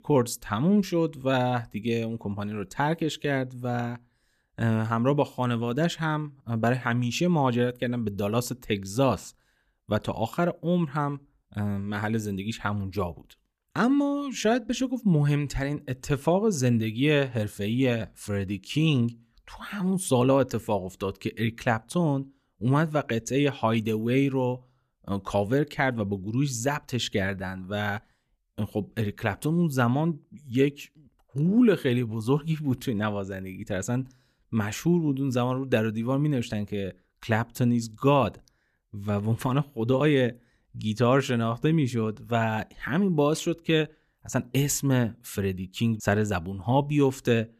تموم شد و دیگه اون کمپانی رو ترکش کرد و همراه با خانوادهش هم برای همیشه مهاجرت کردن به دالاس تگزاس و تا آخر عمر هم محل زندگیش همونجا بود اما شاید بشه گفت مهمترین اتفاق زندگی حرفه‌ای فردی کینگ تو همون سالا اتفاق افتاد که ایر کلپتون اومد و قطعه هاید رو کاور کرد و با گروهش ضبطش کردند و خب ایر کلپتون اون زمان یک قول خیلی بزرگی بود توی نوازندگی تر اصلا مشهور بود اون زمان رو در و دیوار می نوشتن که کلپتون ایز گاد و وفان خدای گیتار شناخته میشد و همین باعث شد که اصلا اسم فردی کینگ سر زبون ها بیفته